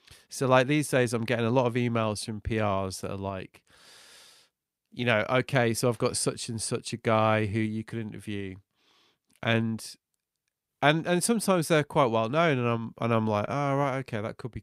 So like these days I'm getting a lot of emails from PRs that are like you know, okay, so I've got such and such a guy who you could interview and and and sometimes they're quite well known and I'm and I'm like, Oh right, okay, that could be